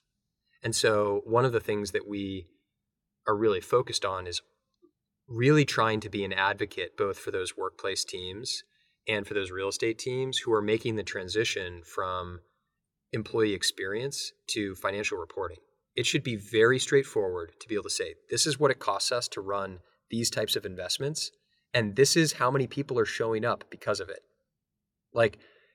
and so one of the things that we are really focused on is Really trying to be an advocate both for those workplace teams and for those real estate teams who are making the transition from employee experience to financial reporting. It should be very straightforward to be able to say, This is what it costs us to run these types of investments, and this is how many people are showing up because of it. Like,